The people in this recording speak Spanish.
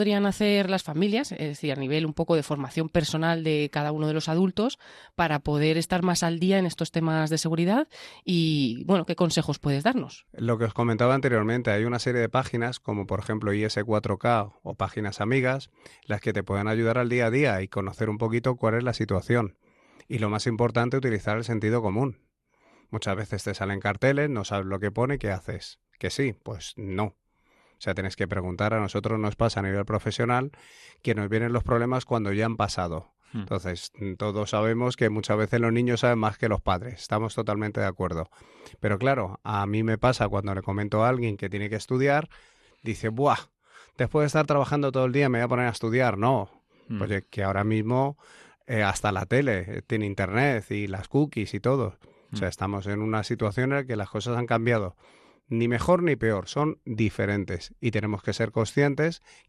hacer las familias? Es decir, a nivel un poco de formación personal de cada uno de los adultos para poder estar más al día en estos temas de seguridad. Y bueno, qué consejos puedes darnos. Lo que os comentaba anteriormente, hay una serie de páginas, como por ejemplo IS4K o páginas amigas, las que te pueden ayudar al día a día y conocer un poquito cuál es la situación. Y lo más importante, utilizar el sentido común. Muchas veces te salen carteles, no sabes lo que pone, qué haces. ¿Que sí? Pues no. O sea, tenés que preguntar a nosotros, nos pasa a nivel profesional, que nos vienen los problemas cuando ya han pasado. Entonces, todos sabemos que muchas veces los niños saben más que los padres, estamos totalmente de acuerdo. Pero claro, a mí me pasa cuando le comento a alguien que tiene que estudiar, dice, ¡buah! Después de estar trabajando todo el día me voy a poner a estudiar. No, mm. porque es que ahora mismo eh, hasta la tele tiene internet y las cookies y todo. Mm. O sea, estamos en una situación en la que las cosas han cambiado. Ni mejor ni peor, son diferentes y tenemos que ser conscientes